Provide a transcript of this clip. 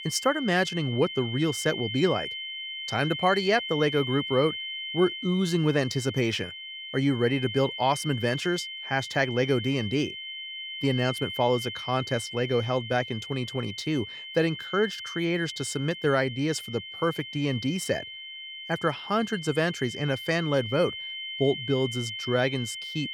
and start imagining what the real set will be like. Time to party yet, the Lego Group wrote. We're oozing with anticipation. Are you ready to build awesome adventures? Hashtag LEGO DD. The announcement follows a contest LEGO held back in 2022 that encouraged creators to submit their ideas for the perfect D&D set. After hundreds of entries and a fan led vote, Bolt Builds' Dragon's Keep